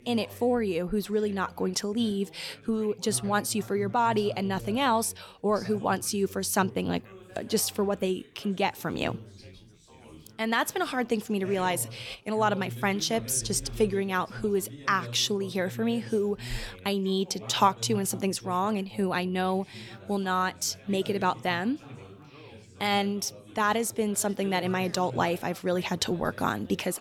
in it for you, who's really not going to leave, who just wants you for your body and nothing else, or who wants you for something like just for what they can get from you. And that's been a hard thing for me to realize in a lot of my friendships, just figuring out who is actually here for me, who I need to talk to when something's wrong, and who I know will not make it about them. And that has been something that in my adult life I've really had to work on because